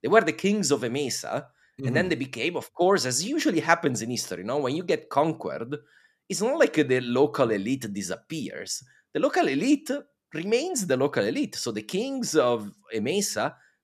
they were the kings of emesa mm-hmm. and then they became of course as usually happens in history you know when you get conquered it's not like the local elite disappears the local elite Remains the local elite. So the kings of Emesa